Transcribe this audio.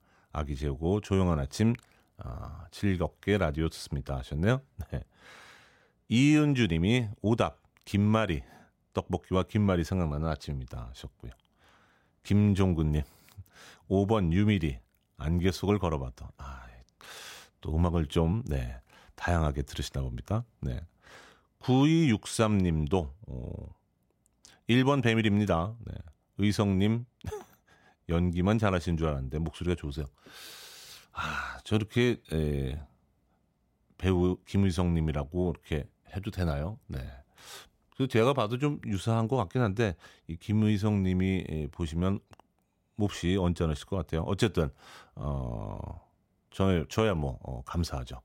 아기 재우고, 조용한 아침, 아, 즐겁게 라디오 듣습니다. 하셨네요. 네. 이은주 님이, 오답, 김말이, 떡볶이와 김말이 생각나는 아침입니다. 하셨고요김종근 님, 5번 유미리 안개 속을 걸어봤도 아, 또 음악을 좀, 네, 다양하게 들으시나 봅니다. 네9263 님도, 어, 1번 배밀입니다. 네. 의성님, 연기만 잘하신줄 알았는데, 목소리가 좋으세요. 아, 저렇게, 에, 배우 김의성님이라고 이렇게 해도 되나요? 네. 그래서 제가 봐도 좀 유사한 것 같긴 한데, 이 김의성님이 에, 보시면 몹시 언짢으실 것 같아요. 어쨌든, 어, 저, 야 뭐, 어, 감사하죠.